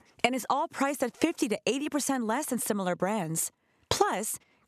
And it's all priced at 50 to 80% less than similar brands. Plus,